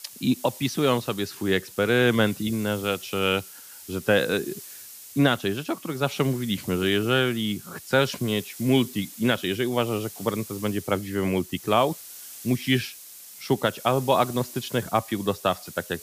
I opisują sobie swój eksperyment, inne rzeczy, że te inaczej, rzeczy, o których zawsze mówiliśmy, że jeżeli chcesz mieć multi, inaczej, jeżeli uważasz, że Kubernetes będzie prawdziwy multi cloud, musisz szukać albo agnostycznych API u dostawcy, tak jak